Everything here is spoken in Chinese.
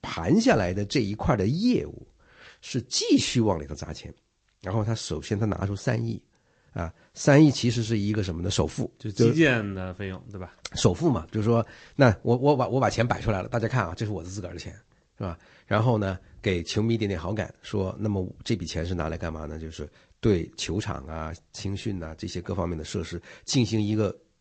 盘下来的这一块的业务，是继续往里头砸钱。然后他首先他拿出三亿，啊，三亿其实是一个什么呢？首付就，就基建的费用，对吧？首付嘛，就是说，那我我把我把钱摆出来了，大家看啊，这是我的自个儿的钱，是吧？然后呢，给球迷一点点好感，说那么这笔钱是拿来干嘛呢？就是对球场啊、青训啊这些各方面的设施进行一个